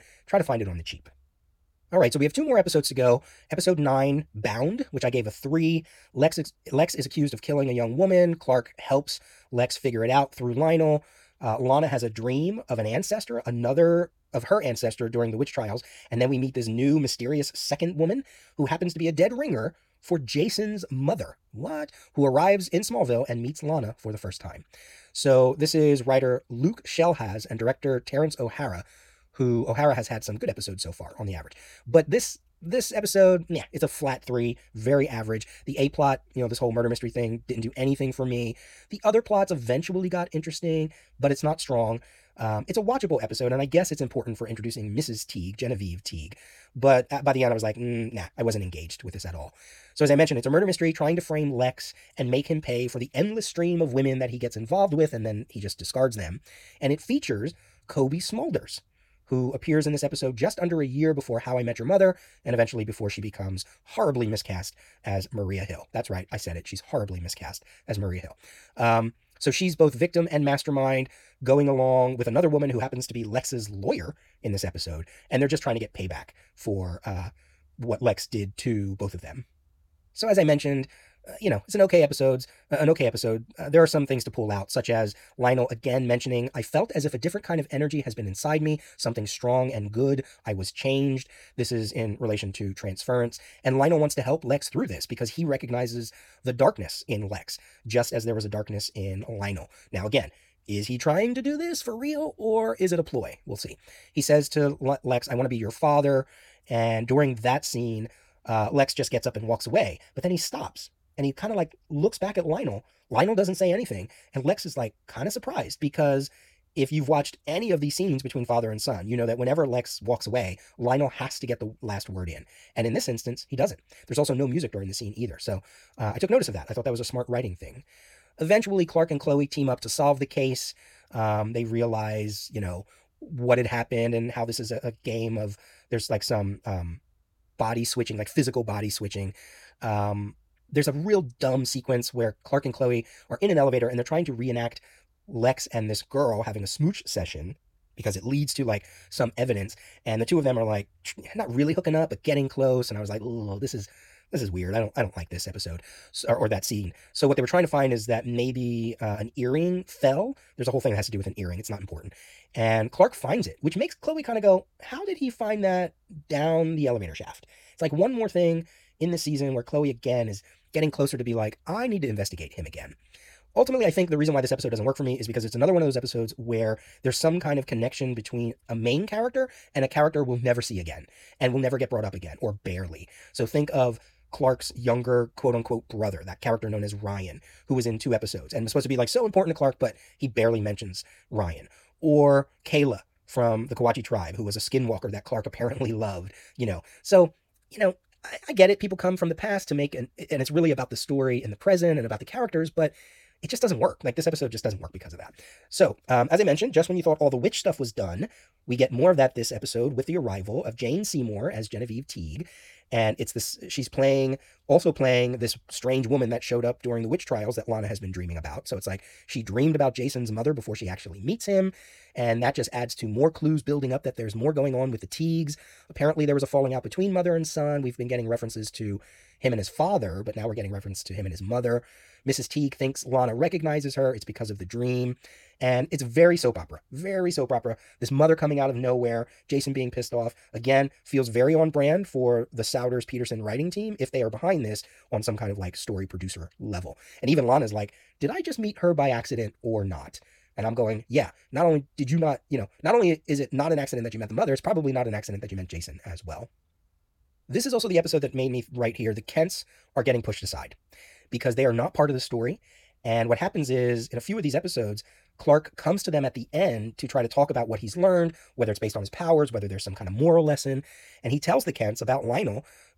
try to find it on the cheap. All right, so we have two more episodes to go. Episode 9 Bound, which I gave a three. Lex is, Lex is accused of killing a young woman. Clark helps. Lex figure it out through Lionel. Uh, Lana has a dream of an ancestor, another of her ancestor during the witch trials, and then we meet this new mysterious second woman, who happens to be a dead ringer for Jason's mother. What? Who arrives in Smallville and meets Lana for the first time? So this is writer Luke Shellhas and director Terrence O'Hara. Who O'Hara has had some good episodes so far, on the average, but this this episode, yeah, it's a flat three, very average. The a plot, you know, this whole murder mystery thing didn't do anything for me. The other plots eventually got interesting, but it's not strong. Um, it's a watchable episode, and I guess it's important for introducing Mrs. Teague, Genevieve Teague. But by the end, I was like, nah, I wasn't engaged with this at all. So, as I mentioned, it's a murder mystery trying to frame Lex and make him pay for the endless stream of women that he gets involved with, and then he just discards them. And it features Kobe Smulders, who appears in this episode just under a year before How I Met Your Mother, and eventually before she becomes horribly miscast. As Maria Hill. That's right, I said it. She's horribly miscast as Maria Hill. Um, so she's both victim and mastermind going along with another woman who happens to be Lex's lawyer in this episode, and they're just trying to get payback for uh, what Lex did to both of them. So, as I mentioned, uh, you know, it's an okay episode. An okay episode. Uh, there are some things to pull out, such as Lionel again mentioning, I felt as if a different kind of energy has been inside me, something strong and good. I was changed. This is in relation to transference. And Lionel wants to help Lex through this because he recognizes the darkness in Lex, just as there was a darkness in Lionel. Now, again, is he trying to do this for real or is it a ploy? We'll see. He says to Lex, I want to be your father. And during that scene, uh, Lex just gets up and walks away. But then he stops and he kind of like looks back at Lionel. Lionel doesn't say anything. And Lex is like kind of surprised because. If you've watched any of these scenes between father and son, you know that whenever Lex walks away, Lionel has to get the last word in. And in this instance, he doesn't. There's also no music during the scene either. So uh, I took notice of that. I thought that was a smart writing thing. Eventually, Clark and Chloe team up to solve the case. Um, they realize, you know, what had happened and how this is a, a game of there's like some um body switching like physical body switching um there's a real dumb sequence where clark and chloe are in an elevator and they're trying to reenact lex and this girl having a smooch session because it leads to like some evidence and the two of them are like not really hooking up but getting close and i was like oh, this is this is weird. I don't, I don't like this episode or, or that scene. So, what they were trying to find is that maybe uh, an earring fell. There's a whole thing that has to do with an earring, it's not important. And Clark finds it, which makes Chloe kind of go, How did he find that down the elevator shaft? It's like one more thing in this season where Chloe again is getting closer to be like, I need to investigate him again. Ultimately, I think the reason why this episode doesn't work for me is because it's another one of those episodes where there's some kind of connection between a main character and a character we'll never see again, and will never get brought up again, or barely. So think of Clark's younger, quote- unquote, "brother," that character known as Ryan, who was in two episodes and was supposed to be like so important to Clark, but he barely mentions Ryan or Kayla from the Kawachi tribe, who was a skinwalker that Clark apparently loved, you know. So, you know, I, I get it. people come from the past to make an, and it's really about the story and the present and about the characters, but it just doesn't work. Like this episode just doesn't work because of that. So um, as I mentioned, just when you thought all the witch stuff was done, we get more of that this episode with the arrival of Jane Seymour as Genevieve Teague. And it's this she's playing also playing this strange woman that showed up during the witch trials that Lana has been dreaming about. So it's like she dreamed about Jason's mother before she actually meets him. And that just adds to more clues building up that there's more going on with the Teagues. Apparently there was a falling out between mother and son. We've been getting references to him and his father, but now we're getting reference to him and his mother. Mrs. Teague thinks Lana recognizes her. It's because of the dream. And it's very soap opera, very soap opera. This mother coming out of nowhere, Jason being pissed off. Again, feels very on brand for the Souders Peterson writing team if they are behind this on some kind of like story producer level. And even Lana's like, did I just meet her by accident or not? And I'm going, yeah. Not only did you not, you know, not only is it not an accident that you met the mother, it's probably not an accident that you met Jason as well. This is also the episode that made me write here. The Kents are getting pushed aside because they are not part of the story. And what happens is, in a few of these episodes, Clark comes to them at the end to try to talk about what he's learned, whether it's based on his powers, whether there's some kind of moral lesson. And he tells the Kents about Lionel